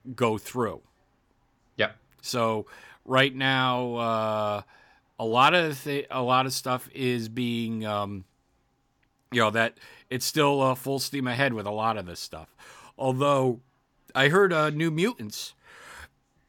go through Yeah. so right now uh, a lot of th- a lot of stuff is being um, you know that it's still uh, full steam ahead with a lot of this stuff although i heard uh, new mutants